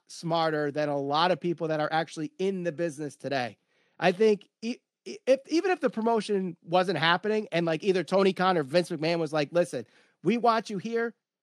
smarter than a lot of people that are actually in the business today. I think e- if even if the promotion wasn't happening, and like either Tony Khan or Vince McMahon was like, "Listen, we want you here.